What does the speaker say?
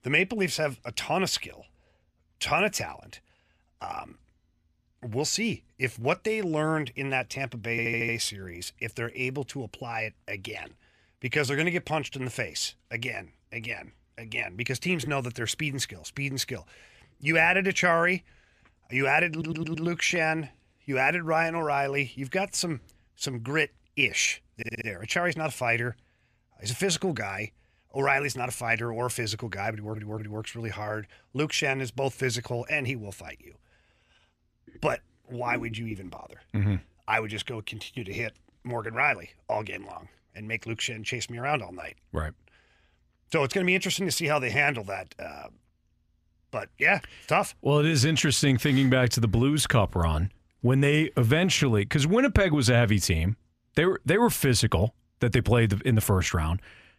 The Maple Leafs have a ton of skill, ton of talent. Um We'll see if what they learned in that Tampa Bay series, if they're able to apply it again, because they're gonna get punched in the face again, again, again, because teams know that they're speed and skill, speed and skill. You added Achari, you added Luke Shen, you added Ryan O'Reilly. You've got some some grit-ish there. Achari's not a fighter, he's a physical guy. O'Reilly's not a fighter or a physical guy, but he works really hard. Luke Shen is both physical and he will fight you. But why would you even bother? Mm-hmm. I would just go continue to hit Morgan Riley all game long and make Luke Shen chase me around all night. Right. So it's going to be interesting to see how they handle that. Uh, but yeah, tough. Well, it is interesting thinking back to the Blues Cup run when they eventually, because Winnipeg was a heavy team. They were they were physical that they played in the first round.